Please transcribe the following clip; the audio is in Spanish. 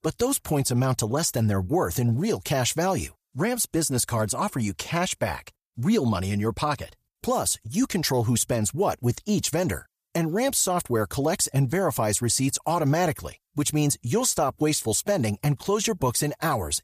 but those points amount to less than they're worth in real cash value. RAMP's business cards offer you cash back, real money in your pocket. Plus, you control who spends what with each vendor. And RAMP software collects and verifies receipts automatically, which means you'll stop wasteful spending and close your books in hours